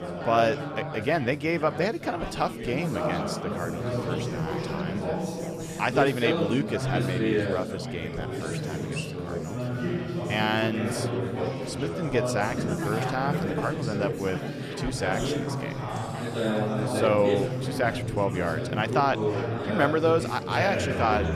But again, they gave up. They had a kind of a tough game against the Cardinals the first guy, time. I thought even Abe Lucas had maybe his roughest game that first time against the Cardinals. And Smith didn't get sacked in the first half, and the Cardinals end up with two sacks in this game. So two sacks for twelve yards. And I thought, do you remember those? I, I actually thought